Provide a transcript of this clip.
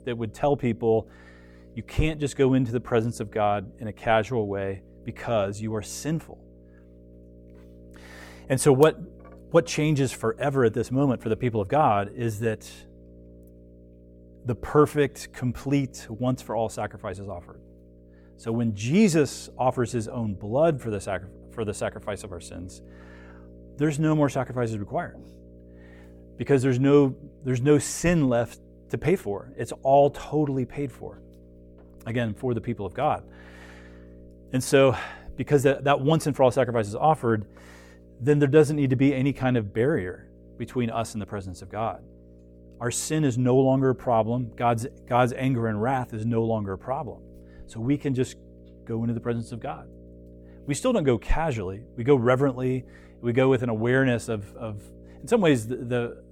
that would tell people, you can't just go into the presence of God in a casual way because you are sinful. And so what, what changes forever at this moment for the people of God is that the perfect, complete once-for-all sacrifice is offered. So when Jesus offers his own blood for the, sacri- for the sacrifice of our sins, there's no more sacrifices required. Because there's no there's no sin left to pay for. It's all totally paid for. Again, for the people of God. And so, because that, that once and for all sacrifice is offered, then there doesn't need to be any kind of barrier between us and the presence of God. Our sin is no longer a problem. God's, God's anger and wrath is no longer a problem. So we can just go into the presence of God. We still don't go casually. We go reverently. We go with an awareness of of in some ways the the